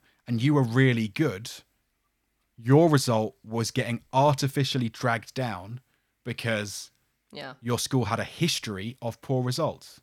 and you were really good. Your result was getting artificially dragged down because yeah. your school had a history of poor results.